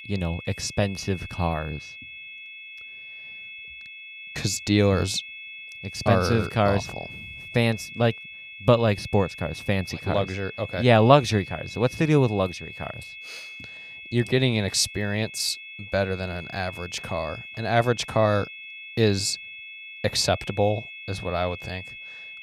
you know expensive cars? Cause dealers, expensive are cars, fancy like, but like sports cars, fancy like cars, luxury. Okay. Yeah, luxury cars. So what's the deal with luxury cars? You're getting an experience better than an average car. An average car is acceptable, is what I would think,